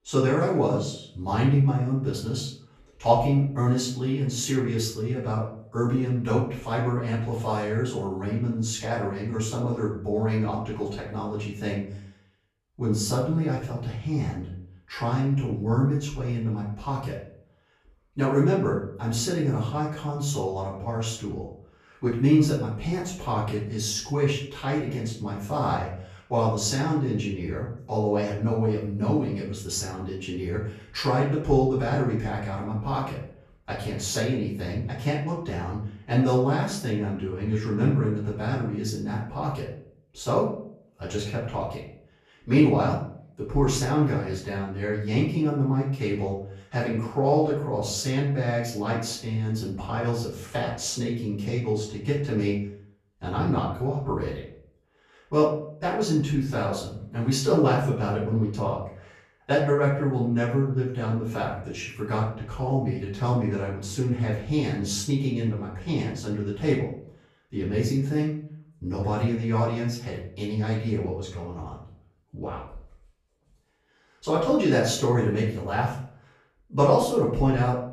So there I was, minding my own business, talking earnestly and seriously about erbium-doped fiber amplifiers or Raymond scattering or some other boring optical technology thing. When suddenly I felt a hand trying to worm its way into my pocket. Now remember, I'm sitting at a high console on a bar stool, which means that my pants pocket is squished tight against my thigh while the sound engineer, although I had no way of knowing it was the sound engineer, tried to pull the battery pack out of my pocket. I can't say anything, I can't look down, and the last thing I'm doing is remembering that the battery is in that pocket. So I just kept talking. Meanwhile, the poor sound guy is down there yanking on the mic cable, having crawled across sandbags, light stands, and piles of fat, snaking cables to get to me, and I'm not cooperating. Well, that was in 2000, and we still laugh about it when we talk. That director will never live down the fact that she forgot to call me to tell me that I would soon have hands sneaking into my pants under the table. The amazing thing nobody in the audience had any idea what was going on. Wow. So I told you that story to make you laugh, but also to point out